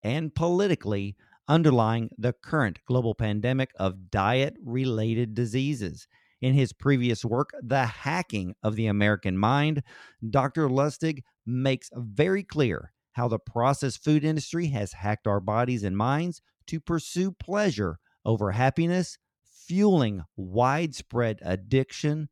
and politically underlying the current global pandemic of diet related diseases in his previous work the hacking of the american mind dr lustig makes very clear how the processed food industry has hacked our bodies and minds to pursue pleasure over happiness Fueling widespread addiction